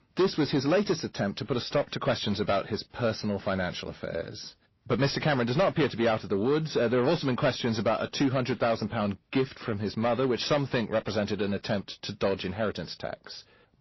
This was his latest attempt to put a stop to questions about his personal financial affairs. But Mr. Cameron does not appear to be out of the woods. Uh, there have also been questions about a £200,000 gift from his mother, which some think represented an attempt to dodge inheritance tax.